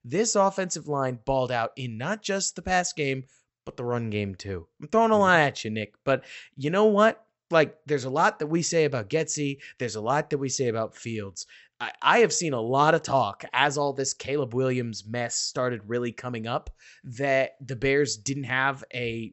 This offensive line balled out in not just the pass game, but the run game too. I'm throwing a lot at you, Nick, but you know what? Like, there's a lot that we say about Getze. There's a lot that we say about Fields. I-, I have seen a lot of talk as all this Caleb Williams mess started really coming up that the Bears didn't have a